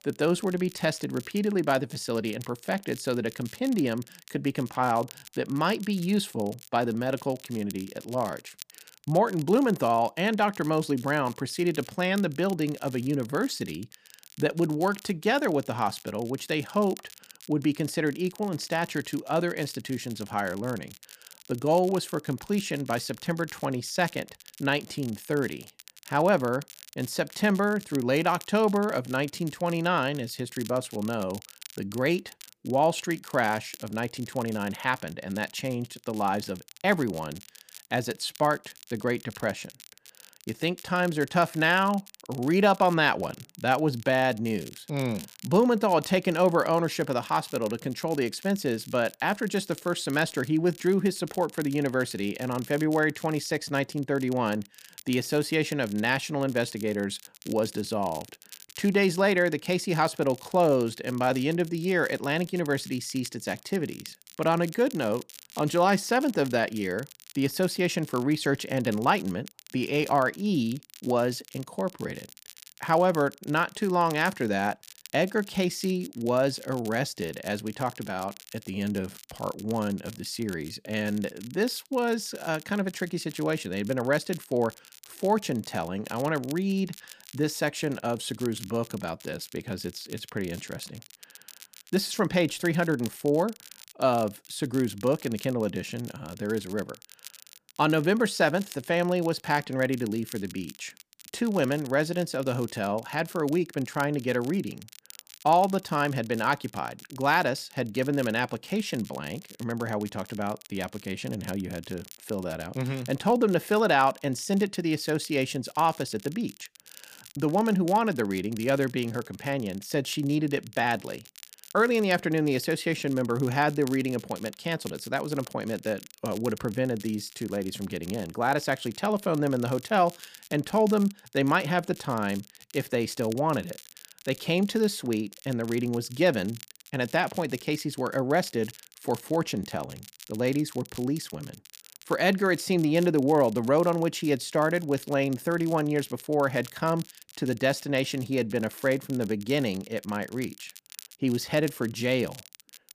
that those were to be tested repeatedly by the facility and perfected so that a compendium could be compiled that might be useful by the medical community at large. Morton Blumenthal and Dr. Mosley Brown proceeded to plan the building of a university that would work together with the hospital, which they hoped. Would be considered equal in stature to other institutions of higher learning. The goal was for completion by September 22nd, 1930. However, in September through late October of 1929, as History Bus will know, the Great Wall Street Crash of 1929 happened, and that changed the lives of everyone as it sparked the Great Depression. You think times are tough now? Read up on that one. That was bad news. Mm. Blumenthal had taken over ownership of the hospital to control the expenses, but after just the first semester, he withdrew his support for the university. And on February 26, 1931, the Association of National Investigators was dissolved. Two days later, the Casey Hospital closed, and by the end of the year, Atlantic University ceased its activities. But on a good note, on July 7th of that year, the Association for Research and Enlightenment, the ARE, was incorporated however not too long after that edgar casey was arrested as we talked about at the end of part one of the series and this was uh, kind of a tricky situation they had been arrested for fortune telling i want to read this section of segru's book about this because it's it's pretty interesting this is from page 304 of segru's book in the kindle edition uh, there is a river on November 7th, the family was packed and ready to leave for the beach. Two women, residents of the hotel, had for a week been trying to get a reading. All the time had been occupied. Gladys had given them an application blank. Remember how we talked about the application and how you had to fill that out? Mm-hmm. And told them to fill it out and send it to the association's office at the beach. The woman who wanted the reading, the other being her companion, said she needed it badly. Early in the afternoon, the association member who had the reading appointment canceled it. So, that was an appointment that uh, would have prevented these two ladies from getting in. Gladys actually telephoned them in the hotel and told them they might have the time if they still wanted it. They came to the suite and the reading was given. And at that point, the Casey's were arrested for fortune telling. The ladies were police women. For Edgar, it seemed the end of the world. The road on which he had started with Lane 31 years before had come to the destination he had been afraid from the beginning it might reach. He was headed for jail.